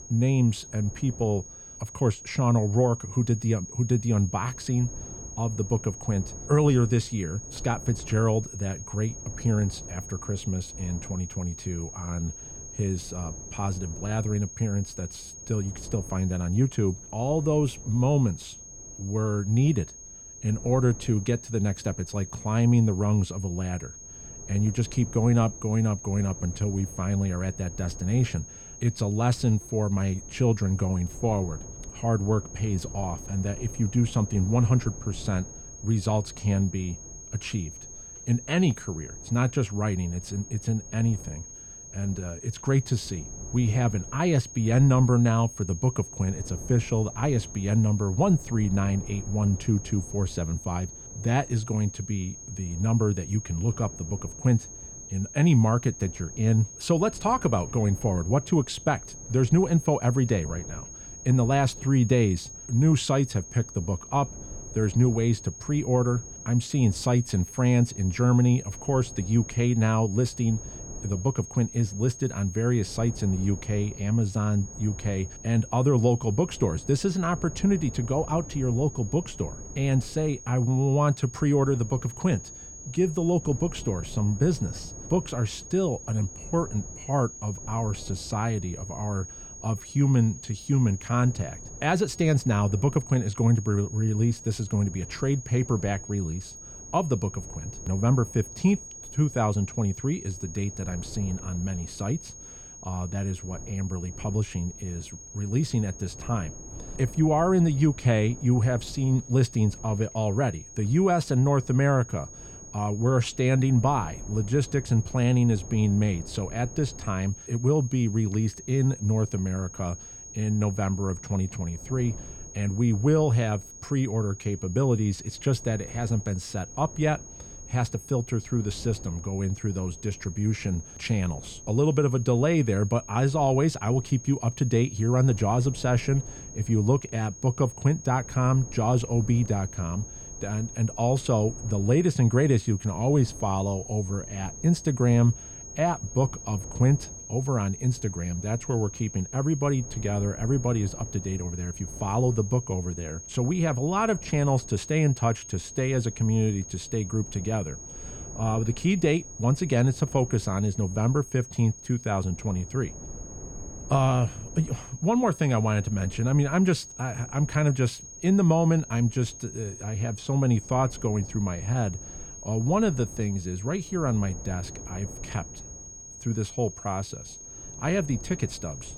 names and people of course sean o'rourke who did, the, um, who did the unboxing of the book of quint earlier this year scott fitzgerald that great appearance after christmas in 2022 on his uh, positive blathering appearance that's still you can still find that on youtube all those moments were needed in order to get to the next step it's like climbing the rungs of a ladder and you just keep going up going up going up until we finally are at that destination it's a lesson for my children going forward hard work pays off and that if you do something 100% results can be achieved in any career it's not just writing it's in, it's in anything and uh, it's great to see we have an ISBN number now for the Book of Quint. It's official. The ISBN number one three nine eight one two two four seven five. That is going to be the number that you can look up the Book of Quint in any market that you're in. So let's talk about going forward. What to expect? There's new info every day right now. In the last three days, new sites have picked the book up. There's new ways to pre-order. I'm seeing sites in France, in Germany, of course, the UK now listing. The Book of Quint is listed on various sites in the UK, Amazon UK and other local bookstores. This is an opportunity to go out to your local bookstore and say I want to pre-order The Book of Quint. Give the local bookstore some business. Books are still an important part of our society, of our of human to human contact. As it stands now, The Book of Quint is going to be released. This is going to be a trade paperback release. Of the book of Quint, November fifteenth, two thousand twenty-three is the date that I'm seeing on many sites. Uh, that is what Amberley Publishing is releasing at this time. If you are in the UK, you have seen listings of it already. The US and North America, uh, we're standing by. Logistics and planning is being made, so at this time it will be released in North America in November of two thousand twenty-three. And we will have pre order capabilities. It's just that it hasn't been set up yet. It has to filter through the system, go in through those distribution channels. A little bit of a delay there, but as always, I will keep you up to date here on the Jaws Obsession. If you look at bookofquint.com, JawsOB.com, and also the latest and greatest, you can always follow over at Instagram at bookofquint.com over on instagram that's where we're keeping everybody together everybody is up to date over there if you follow the book over there so we have a lot of channels to stay in touch to stay as a community to stay grouped together uh, the key date once again it's to focus on is november 15th 2023 uh, one more thing i wanted to mention i mean i'm just I, i'm kind of just in the moment i'm just uh, i have so many thoughts going through my head uh, one of the things is right here on my desk i've kept through this whole process i have the ticket stubs